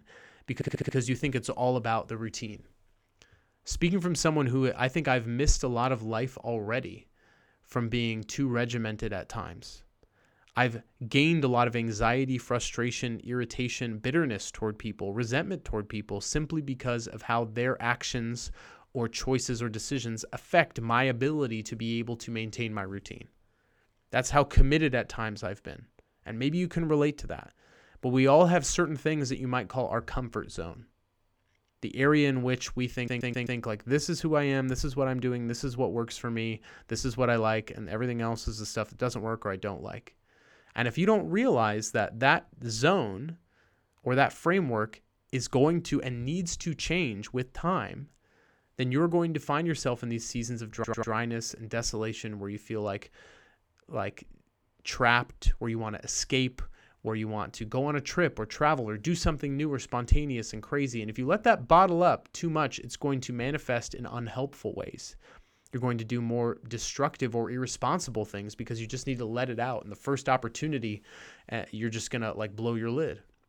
Because you think it's all about the routine. Speaking from someone who I think I've missed a lot of life already from being too regimented at times, I've gained a lot of anxiety, frustration, irritation, bitterness toward people, resentment toward people simply because of how their actions or choices or decisions affect my ability to be able to maintain my routine. That's how committed at times I've been. And maybe you can relate to that but we all have certain things that you might call our comfort zone the area in which we think like this is who I am this is what I'm doing this is what works for me this is what I like and everything else is the stuff that doesn't work or I don't like and if you don't realize that that zone or that framework is going to and needs to change with time then you're going to find yourself in these seasons of dryness and desolation where you feel like like trapped where you want to escape where you want to go on a trip or travel or do something new or spontaneous and crazy. And if you let that bottle up too much, it's going to manifest in unhelpful ways. You're going to do more destructive or irresponsible things because you just need to let it out. And the first opportunity, uh, you're just gonna like blow your lid.